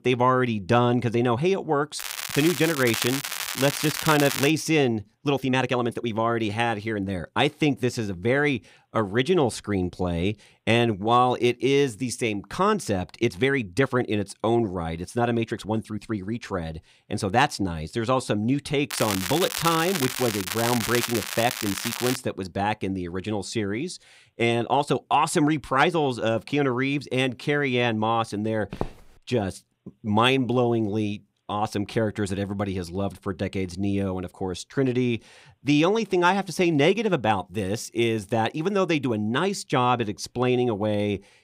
they've already done because they know, hey, it works. It's a new generation. Let's just kind of lace in. Little thematic elements that we've already had here and there. I think this is a very original screenplay, and while it is the same concept, it's very different in its own right. It's not a Matrix one through three retread, and so that's nice. There's also some new takes on Bullet Time, which was a groundbreaking effect and sequence that was back in the original series, and also awesome reprisals of Keanu Reeves and Carrie Anne Moss, and they're just mind-blowingly. Awesome characters that everybody has loved for decades, Neo and of course Trinity. The only thing I have to say negative about this is that even though they do a nice job at explaining away